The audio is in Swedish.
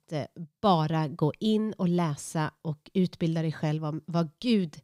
eh, bara gå in och läsa och utbilda dig själv om vad Gud